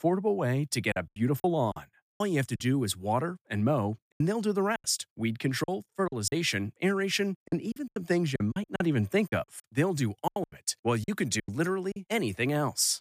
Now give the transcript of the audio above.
way to get a beautiful lawn. All you have to do is water and mow, and they'll do the rest: weed control, fertilization, aeration, and even some things you might not even think of. They'll do all of it, while well, you can do literally anything else.